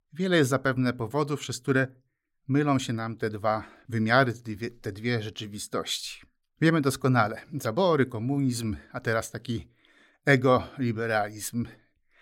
Wiele jest zapewne powodów, przez które mylą się nam te dwa wymiary, te dwie rzeczywistości. Wiemy doskonale, zabory, komunizm, a teraz taki ego-liberalizm.